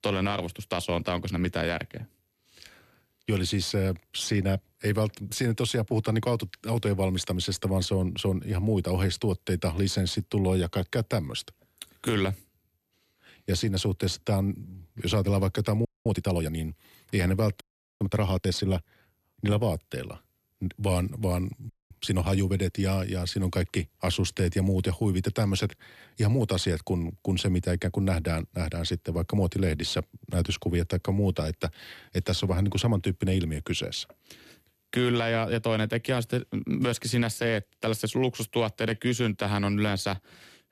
todellinen arvostustaso on, tai onko siinä mitään järkeä. Joo, eli siis siinä ei vält, siinä tosiaan puhuta niin auto, autojen valmistamisesta, vaan se on, se on ihan muita ohjeistuotteita, lisenssituloja ja kaikkea tämmöistä. Kyllä, ja siinä suhteessa, tämä jos ajatellaan vaikka jotain muotitaloja, niin eihän ne välttämättä rahaa tee sillä niillä vaatteilla. Vaan, vaan siinä on hajuvedet ja, ja siinä on kaikki asusteet ja muut ja huivit ja tämmöiset ihan muut asiat kuin, kuin, se, mitä ikään kuin nähdään, nähdään sitten vaikka muotilehdissä näytyskuvia tai muuta, että, että tässä on vähän niin kuin samantyyppinen ilmiö kyseessä. Kyllä ja, ja toinen tekijä on sitten myöskin siinä se, että tällaisten luksustuotteiden kysyntähän on yleensä